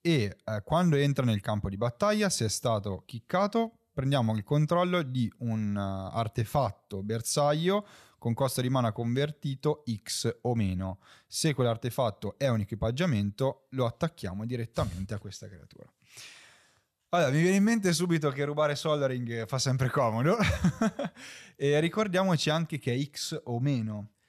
e uh, quando entra nel campo di battaglia se è stato kickato... Prendiamo il controllo di un artefatto bersaglio con costo di mana convertito x o meno. Se quell'artefatto è un equipaggiamento lo attacchiamo direttamente a questa creatura. Allora, mi viene in mente subito che rubare soldering fa sempre comodo. e ricordiamoci anche che è x o meno.